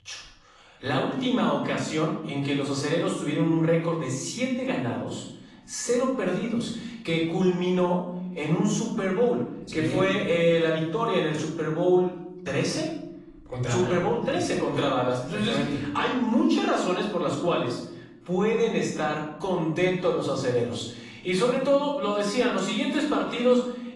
La última ocasión en que los acereros tuvieron un récord de 7 ganados, 0 perdidos, que culminó en un Super Bowl, ¿Sí? que fue eh, la victoria en el Super Bowl 13 contra Super Val- Bowl 13 sí. contra Dallas. Entonces, Exactamente. Hay muchas razones por las cuales pueden estar contentos los acereros y sobre todo lo decían los siguientes partidos